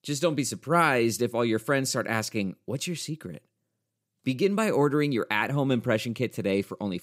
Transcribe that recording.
just don't be surprised if all your friends start asking what's your secret begin by ordering your at-home impression kit today for only